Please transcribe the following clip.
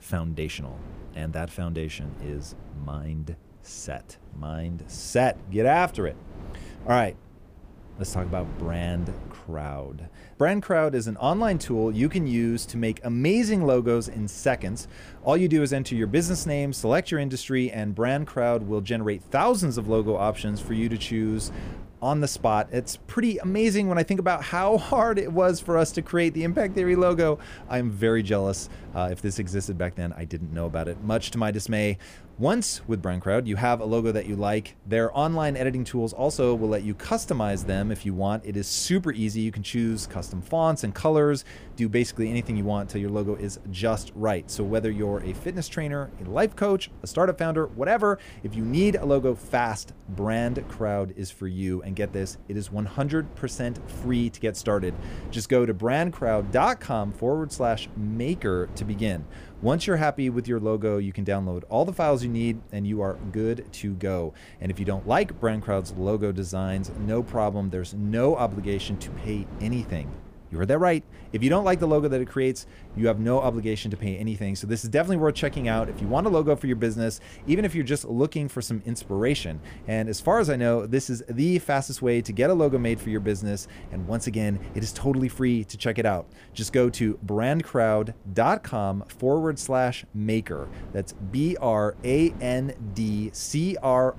foundational. And that foundation is mindset. Mindset. Get after it. All right. Let's talk about Brand Crowd. Brand Crowd is an online tool you can use to make amazing logos in seconds. All you do is enter your business name, select your industry, and Brand Crowd will generate thousands of logo options for you to choose. On the spot. It's pretty amazing when I think about how hard it was for us to create the Impact Theory logo. I'm very jealous. Uh, if this existed back then, I didn't know about it, much to my dismay. Once with BrandCrowd, you have a logo that you like. Their online editing tools also will let you customize them if you want. It is super easy. You can choose custom fonts and colors, do basically anything you want till your logo is just right. So whether you're a fitness trainer, a life coach, a startup founder, whatever, if you need a logo fast, BrandCrowd is for you. And get this, it is 100% free to get started. Just go to brandcrowd.com forward slash maker to begin. Once you're happy with your logo, you can download all the files you Need and you are good to go. And if you don't like Brand Crowd's logo designs, no problem. There's no obligation to pay anything you heard that right if you don't like the logo that it creates you have no obligation to pay anything so this is definitely worth checking out if you want a logo for your business even if you're just looking for some inspiration and as far as i know this is the fastest way to get a logo made for your business and once again it is totally free to check it out just go to brandcrowd.com forward slash maker that's